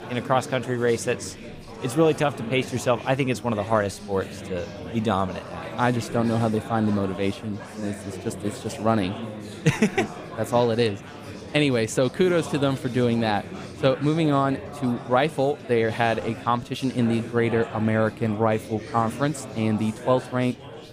in a cross country race—that's it's really tough to pace yourself. I think it's one of the hardest sports to be dominant at. I just don't know how they find the motivation. It's, it's, just, it's just running. it's, that's all it is. Anyway, so kudos to them for doing that. So moving on to rifle, they had a competition in the Greater American Rifle Conference, and the 12th ranked